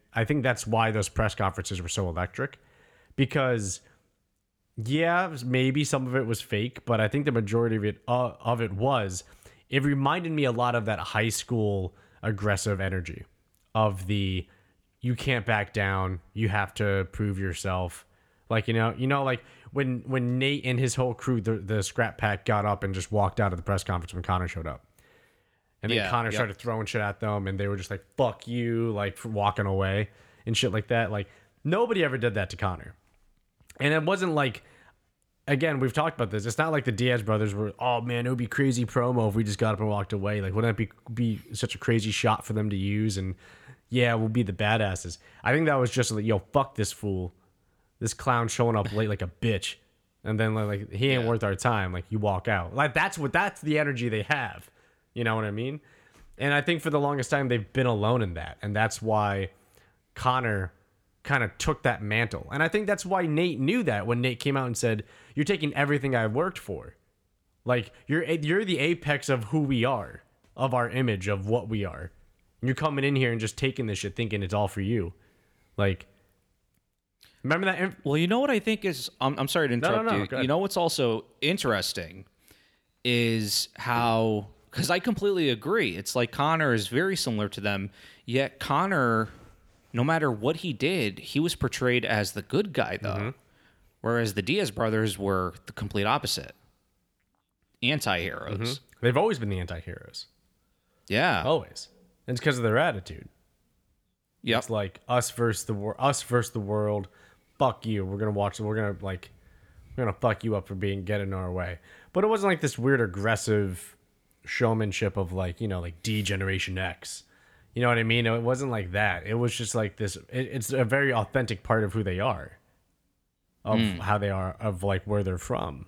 I think that's why those press conferences were so electric because yeah maybe some of it was fake but i think the majority of it, uh, of it was it reminded me a lot of that high school aggressive energy of the you can't back down you have to prove yourself like you know you know, like when, when nate and his whole crew the, the scrap pack got up and just walked out of the press conference when connor showed up and then yeah, connor yep. started throwing shit at them and they were just like fuck you like for walking away and shit like that like nobody ever did that to connor and it wasn't like again, we've talked about this. It's not like the Diaz brothers were, oh man, it would be crazy promo if we just got up and walked away. Like, wouldn't that be be such a crazy shot for them to use? And yeah, we'll be the badasses. I think that was just like, yo, fuck this fool. This clown showing up late like a bitch. And then like, like he ain't yeah. worth our time. Like, you walk out. Like that's what that's the energy they have. You know what I mean? And I think for the longest time they've been alone in that. And that's why Connor. Kind of took that mantle, and I think that's why Nate knew that when Nate came out and said, "You're taking everything I've worked for. Like you're you're the apex of who we are, of our image, of what we are. And you're coming in here and just taking this shit, thinking it's all for you. Like, remember that. Inf- well, you know what I think is, I'm, I'm sorry to interrupt you. No, no, no. You know what's also interesting is how, because I completely agree. It's like Connor is very similar to them, yet Connor. No matter what he did, he was portrayed as the good guy though. Mm-hmm. Whereas the Diaz brothers were the complete opposite. Anti-heroes. Mm-hmm. They've always been the anti-heroes. Yeah. Always. And it's because of their attitude. Yeah. It's like us versus the wor- us versus the world. Fuck you. We're gonna watch we're gonna like we're gonna fuck you up for being get in our way. But it wasn't like this weird aggressive showmanship of like, you know, like D Generation X you know what i mean it wasn't like that it was just like this it, it's a very authentic part of who they are of mm. how they are of like where they're from